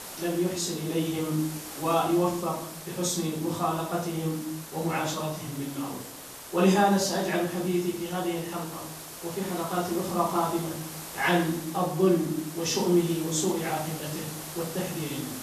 لم يحسن اليهم ويوفق لحسن مخالقتهم ومعاشرتهم بالمعروف ولهذا ساجعل حديثي في هذه الحلقه وفي حلقات اخرى قادمه عن الظلم وشؤمه وسوء عاقبته والتحذير منه